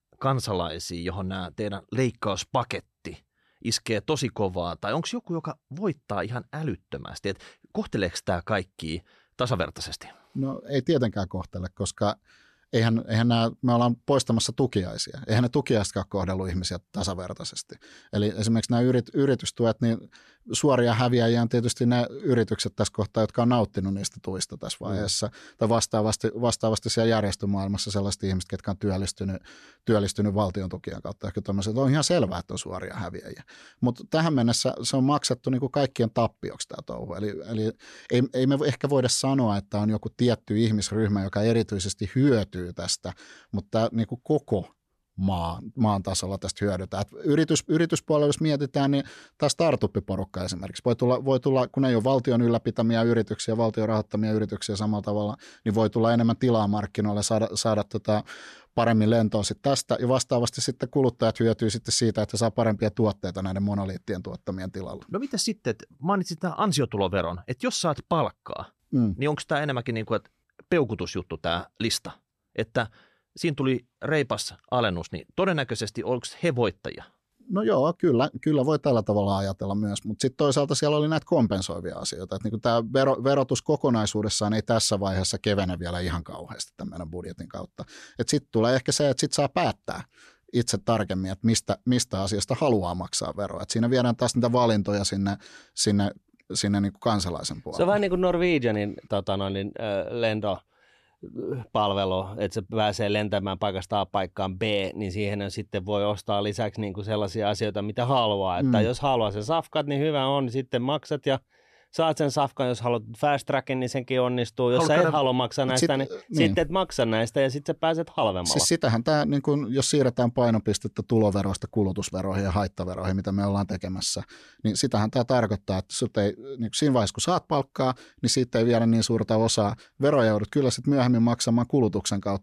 kansalaisia, johon nämä teidän leikkauspaketti iskee tosi kovaa, tai onko joku, joka voittaa ihan älyttömästi, Et kohteleeko tämä kaikki tasavertaisesti? No ei tietenkään kohtele, koska Eihän, eihän nämä, me ollaan poistamassa tukiaisia. Eihän ne tukiaistakaan kohdellut ihmisiä tasavertaisesti. Eli esimerkiksi nämä yrit, yritystuet, niin suoria häviäjiä on tietysti nämä yritykset tässä kohtaa, jotka on nauttineet niistä tuista tässä vaiheessa. Mm. Tai vastaavasti, vastaavasti siellä järjestömaailmassa sellaiset ihmiset, jotka on työllistynyt työllistynyt valtion tukien kautta. Ehkä on ihan selvää, että on suoria häviäjiä. Mutta tähän mennessä se on maksettu niinku kaikkien tappioksi tämä touhu. Eli, eli ei, ei me ehkä voida sanoa, että on joku tietty ihmisryhmä, joka erityisesti hyötyy tästä, mutta niin koko maa, maan tasolla tästä hyödytään. Yritys, yrityspuolella, jos mietitään, niin tämä startuppiporukka esimerkiksi, voi tulla, voi tulla, kun ei ole valtion ylläpitämiä yrityksiä, valtion rahoittamia yrityksiä samalla tavalla, niin voi tulla enemmän tilaa markkinoille, saada, saada tota paremmin lentoon sitten tästä ja vastaavasti sitten kuluttajat hyötyy sitten siitä, että saa parempia tuotteita näiden monoliittien tuottamien tilalla. No mitä sitten, että mainitsit tämän ansiotuloveron, että jos saat palkkaa, mm. niin onko tämä enemmänkin niinku, peukutusjuttu tämä lista? että siinä tuli reipassa alennus, niin todennäköisesti oliko he voittajia? No joo, kyllä, kyllä voi tällä tavalla ajatella myös, mutta sitten toisaalta siellä oli näitä kompensoivia asioita, että niinku tämä vero, verotus kokonaisuudessaan ei tässä vaiheessa kevene vielä ihan kauheasti tämmöinen budjetin kautta. Sitten tulee ehkä se, että sitten saa päättää itse tarkemmin, että mistä, mistä asiasta haluaa maksaa veroa. Siinä viedään taas niitä valintoja sinne, sinne, sinne niinku kansalaisen puolelle. Se on vähän niin kuin Norwegianin tota noin, lendo palvelu, että se pääsee lentämään paikasta A paikkaan B, niin siihen sitten voi ostaa lisäksi niin kuin sellaisia asioita, mitä haluaa, mm. että jos haluaa sen safkat, niin hyvä on, niin sitten maksat ja Saat sen safkan, jos haluat fast trackin, niin senkin onnistuu. Jos haluat sä et halua maksaa näistä, sit, niin, niin. sitten et maksa näistä, ja sitten pääset halvemmalla. Si- sitähän tämä, niin kun jos siirretään painopistettä tuloveroista kulutusveroihin ja haittaveroihin, mitä me ollaan tekemässä, niin sitähän tämä tarkoittaa, että sut ei, niin siinä vaiheessa, kun saat palkkaa, niin sitten ei vielä niin suurta osaa veroja joudut kyllä sit myöhemmin maksamaan kulutuksen